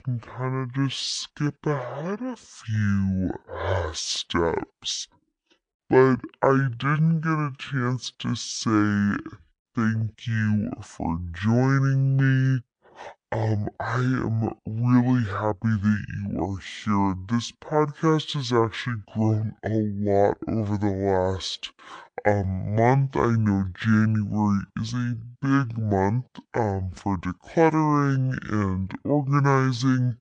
kind of just skip ahead a few uh, steps. But I didn't get a chance to say thank you for joining me. Um, I am really happy that you are here. This podcast has actually grown a lot over the last um, month. I know January is a big month um, for decluttering and organizing.